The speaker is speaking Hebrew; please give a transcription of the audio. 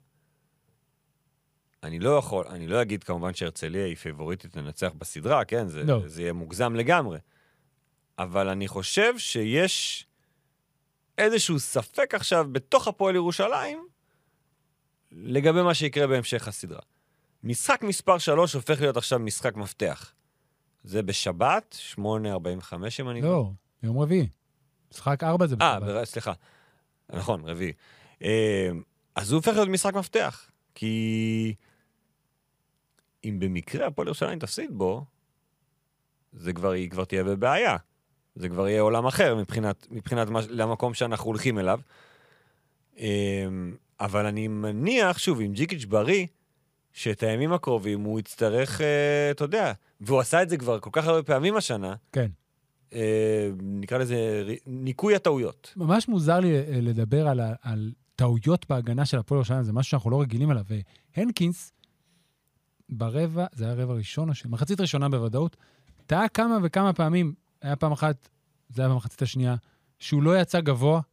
אני לא יכול, אני לא אגיד כמובן שהרצליה היא פיבוריטית לנצח בסדרה, כן? No. זה, זה יהיה מוגזם לגמרי. אבל אני חושב שיש איזשהו ספק עכשיו בתוך הפועל ירושלים, לגבי מה שיקרה בהמשך הסדרה. משחק מספר 3 הופך להיות עכשיו משחק מפתח. זה בשבת, 845 אם לא, אני... לא, יום רביעי. משחק 4 זה 아, בשבת. אה, ב... סליחה. נכון, רביעי. Um, אז הוא הופך להיות משחק מפתח. כי... אם במקרה הפועל ירושלים תפסיד בו, זה כבר, כבר תהיה בבעיה. זה כבר יהיה עולם אחר מבחינת... מבחינת למקום שאנחנו הולכים אליו. Um, אבל אני מניח, שוב, עם ג'יקיץ' בריא, שאת הימים הקרובים הוא יצטרך, אה, אתה יודע, והוא עשה את זה כבר כל כך הרבה פעמים השנה. כן. אה, נקרא לזה ניקוי הטעויות. ממש מוזר לי אה, לדבר על, על טעויות בהגנה של הפועל ירושלים, זה משהו שאנחנו לא רגילים אליו. והנקינס, ברבע, זה היה רבע ראשון או ש... מחצית ראשונה בוודאות, טעה כמה וכמה פעמים, היה פעם אחת, זה היה במחצית השנייה, שהוא לא יצא גבוה